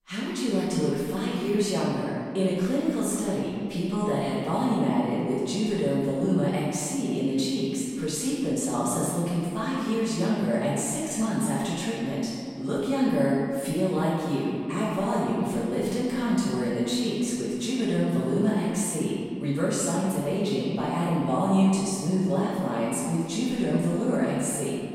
how would you like to look five years younger in a clinical study people that had volume added with juvederm voluma xc in the cheeks perceived themselves as looking five years younger at six months after treatment look younger feel like you add volume for lift and contour in the cheeks with juvederm voluma xc Reverse signs of aging by adding volume to smooth laugh lines with Juvederm Velour XC.